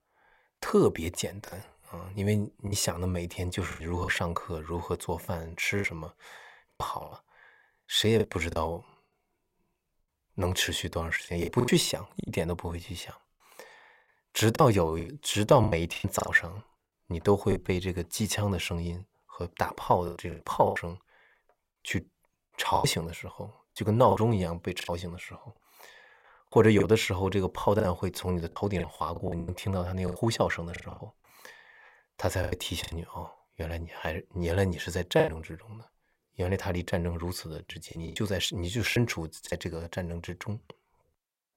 ，特别简单，啊、嗯，因为你想的每一天就是如何上课，如何做饭，吃什么就好了，谁也不知道能持续多长时间，也不去想，一点都不会去想，直到有，直到每一天早上，你都会被这个机枪的声音和打炮的这种炮声去吵醒的时候。就跟闹钟一样被吵醒的时候，或者有的时候这个炮弹会从你的头顶上划过，你能听到它那个呼啸声的时候，他才会提醒你哦，原来你还原来你是在战争之中的，原来他离战争如此的之近，你就在你就身处在这个战争之中